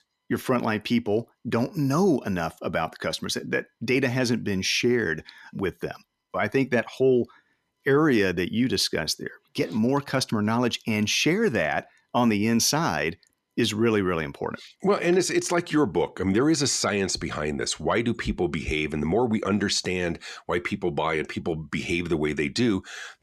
your frontline people don't know enough about the customers. That, that data hasn't been shared with them. I think that whole area that you discussed there, get more customer knowledge and share that on the inside, is really, really important. Well, and it's, it's like your book. I mean, there is a science behind this. Why do people behave? And the more we understand why people buy and people behave the way they do,